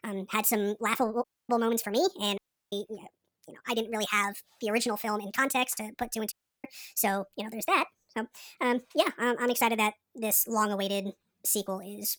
Um, had some laughable, laughable moments for me, and you know, I didn't really have the original film in context to put two and two So you know, there's that. So um, yeah, um, I'm excited that this long-awaited. Sequel is